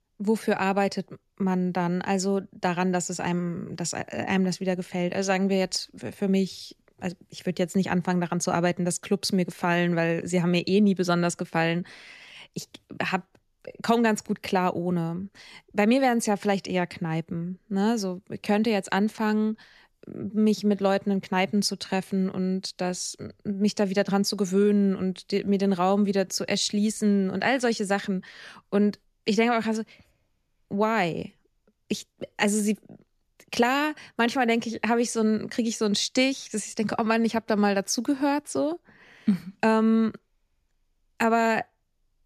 wofür arbeitet man dann? Also daran, dass es einem, dass einem das wieder gefällt. Also sagen wir jetzt für mich. Also ich würde jetzt nicht anfangen, daran zu arbeiten, dass Clubs mir gefallen, weil sie haben mir eh nie besonders gefallen. Ich habe kaum ganz gut klar ohne. Bei mir wären es ja vielleicht eher Kneipen. Ne? So, ich könnte jetzt anfangen, mich mit Leuten in Kneipen zu treffen und das mich da wieder dran zu gewöhnen und die, mir den Raum wieder zu erschließen und all solche Sachen. Und ich denke auch, also why? Ich, also sie. Klar, manchmal denke ich, habe ich so ein kriege ich so einen Stich, dass ich denke, oh Mann, ich habe da mal dazugehört, so. Mhm. Ähm, aber